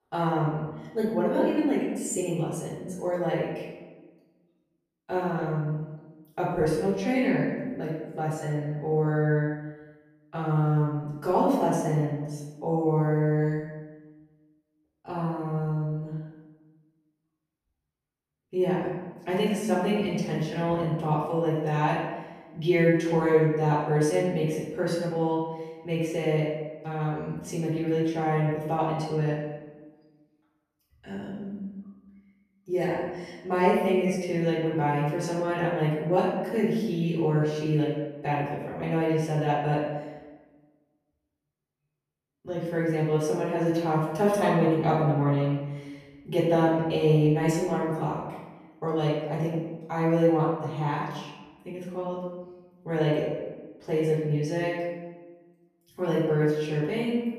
Um like what about even like singing lessons or like um a personal trainer like lesson or um golf lessons or um yeah i think something intentional and thoughtful like that geared toward that person makes it personable makes it um seem like you really tried and put thought into it um yeah. My thing is too, like when buying for someone, I'm like, what could he or she like benefit from? I know I just said that, but like, for example, if someone has a tough, tough time waking up in the morning, get them a nice alarm clock or like, I think I really want the hatch, I think it's called, where like it plays like music or like birds chirping